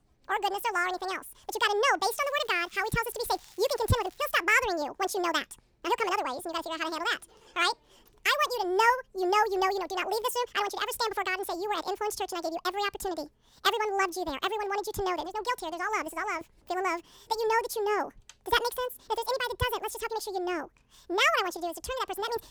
or goodness, or law, or anything else. But you've got to know, based on the Word of God, how He tells us to be saved. You can contend with Him; He'll stop bothering you once you know that. Now He'll come in other ways, and you've got to figure out how to handle that. All right i want you to know you know you know you know do not leave this room i don't want you to ever stand before god and say you were at influence church and i gave you every opportunity everyone loved you there everyone wanted you to know there there's no guilt here there's all love this is all love feeling love that you know that you know does that make sense and if there's anybody that doesn't let's just help you make sure you know now what i want you to do is to turn to that person that means